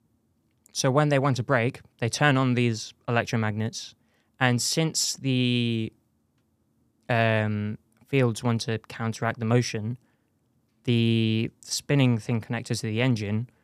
so when they want to brake they turn on these electromagnets and since the um fields want to counteract the motion the spinning thing connected to the engine